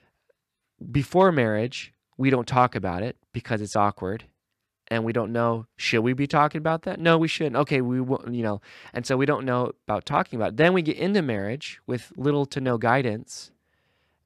before marriage we don't talk about it because it's awkward and we don't know, should we be talking about that? No, we shouldn't. Okay, we won't, you know. And so we don't know about talking about it. then we get into marriage with little to no guidance,